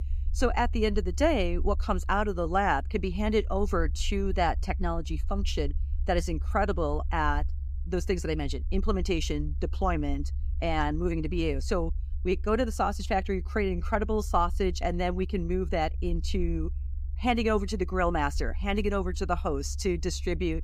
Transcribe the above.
So at the end of the day, what comes out of the lab can be handed over to that technology function that is incredible at those things that I mentioned, implementation, deployment, and moving to BAU. So we go to the sausage factory, create an incredible sausage, and then we can move that into handing over to the grill master, handing it over to the host to distribute.